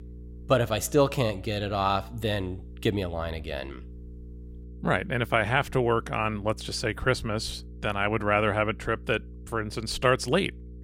but if I still can't get it off, then give me a line again. Right. And if I have to work on, let's just say, Christmas. Then I would rather have a trip that, for instance, starts late.